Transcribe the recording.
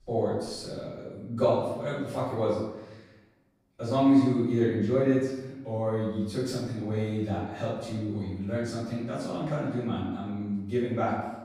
uh, golf whatever the fuck it was as long as you either enjoyed it or you took something away that helped you or you learned something that's all i'm trying to do man i'm giving back